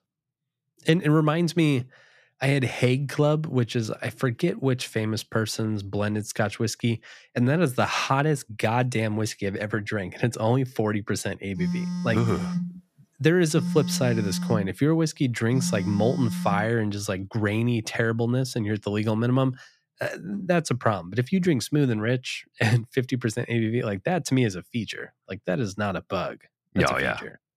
and it reminds me I had Hague Club, which is, I forget which famous person's blended scotch whiskey. And that is the hottest goddamn whiskey I've ever drank. And it's only 40% ABV. Like, Ooh. there is a flip side of this coin. If your whiskey drinks like molten fire and just like grainy terribleness and you're at the legal minimum, uh, that's a problem. But if you drink smooth and rich and 50% ABV, like that to me is a feature. Like, that is not a bug. Oh, yeah.